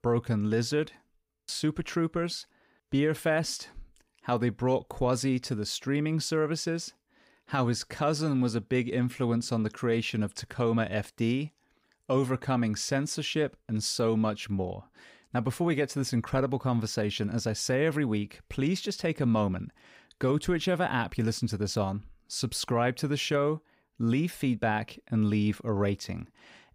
Broken Lizard, Super Troopers, Beerfest, how they brought Quasi to the streaming services. How his cousin was a big influence on the creation of Tacoma FD, overcoming censorship, and so much more. Now, before we get to this incredible conversation, as I say every week, please just take a moment, go to whichever app you listen to this on, subscribe to the show. Leave feedback and leave a rating.